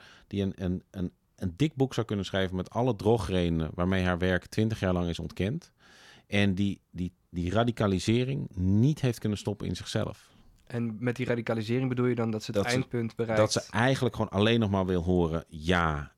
Die een, een, een, een dik boek zou kunnen schrijven met alle drogredenen waarmee haar werk twintig jaar lang is ontkend. En die, die die radicalisering niet heeft kunnen stoppen in zichzelf. En met die radicalisering bedoel je dan dat ze het dat eindpunt bereikt? Dat ze eigenlijk gewoon alleen nog maar wil horen ja,